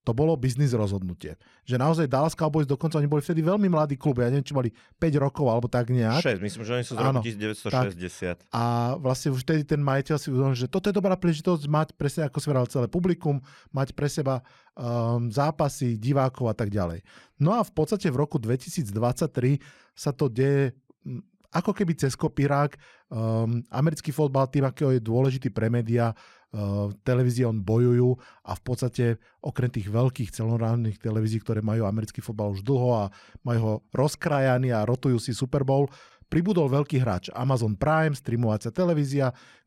to bolo biznis rozhodnutie. Že naozaj Dallas Cowboys dokonca, oni boli vtedy veľmi mladí klub, ja neviem, či mali 5 rokov alebo tak nejak. 6, myslím, že oni sú z roku 1960. A vlastne už vtedy ten majiteľ si uznal, že toto je dobrá príležitosť mať pre seba, ako sa celé publikum, mať pre seba um, zápasy, divákov a tak ďalej. No a v podstate v roku 2023 sa to deje ako keby cez kopírak um, americký fotbal, tým, akého je dôležitý pre média, um, on bojujú a v podstate okrem tých veľkých celorádnych televízií, ktoré majú americký fotbal už dlho a majú ho rozkrajany a rotujú si Super Bowl, pribudol veľký hráč Amazon Prime, streamovacia televízia,